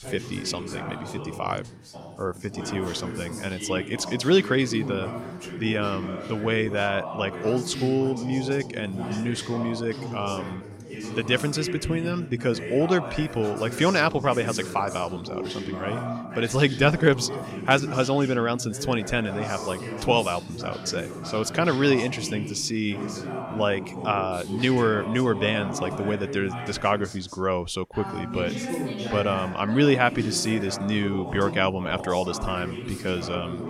50 something, maybe 55 or 52 or something and it's like it's it's really crazy the the um the way that like old school music and new school music um the differences between them because older people like Fiona Apple probably has like five albums out or something right but it's like Death Grips has has only been around since 2010 and they have like 12 albums out say so it's kind of really interesting to see like uh newer newer bands like the way that their discographies grow so quickly but but um I'm really happy to see this new Bjork album after all this time because um